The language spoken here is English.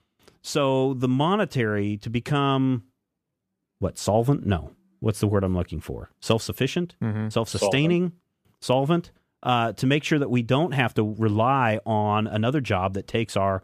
so the monetary to become what solvent? No. What's the word I'm looking for? Self-sufficient, mm-hmm. self-sustaining solvent, solvent uh, to make sure that we don't have to rely on another job that takes our